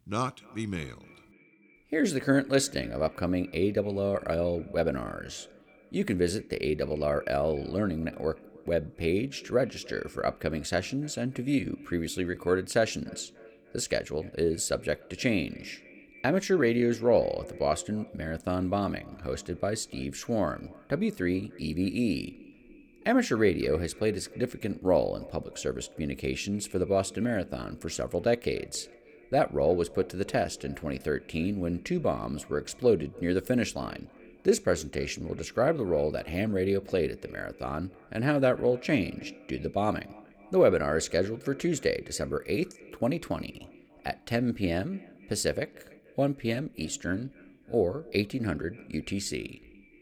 not be mailed. Here's the current listing of upcoming AWRL webinars. You can visit the AWRL Learning Network Web page to register for upcoming sessions and to view previously recorded sessions. The schedule is subject to change. Amateur Radio's role at the Boston Marathon bombing, hosted by Steve Schwarm, W3EVE. Amateur radio has played a significant role in public service communications for the Boston Marathon for several decades. That role was put to the test in 2013 when two bombs were exploded near the finish line. This presentation will describe the role that ham radio played at the marathon and how that role changed due to the bombing. The webinar is scheduled for Tuesday, December 8th, 2020, at 10 p.m. Pacific, 1 p.m. Eastern, or 1800 UTC.